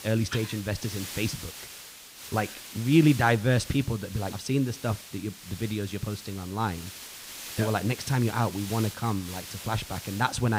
early stage investors in facebook like really diverse people that be like i've seen the stuff that you the videos you're posting online they yeah. were like next time you're out we want to come like to flashback and that's when